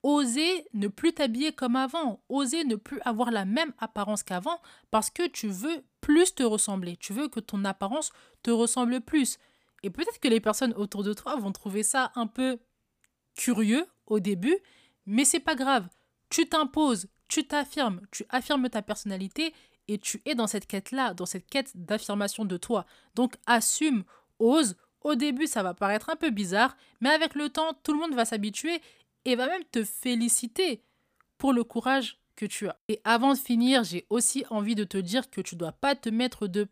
oser ne plus t'habiller comme avant, oser ne plus avoir la même apparence qu'avant parce que tu veux plus te ressembler, tu veux que ton apparence te ressemble plus. Et peut-être que les personnes autour de toi vont trouver ça un peu curieux au début. Mais c'est pas grave, tu t'imposes, tu t'affirmes, tu affirmes ta personnalité et tu es dans cette quête-là, dans cette quête d'affirmation de toi. Donc assume, ose. Au début, ça va paraître un peu bizarre, mais avec le temps, tout le monde va s'habituer et va même te féliciter pour le courage que tu as. Et avant de finir, j'ai aussi envie de te dire que tu dois pas te mettre de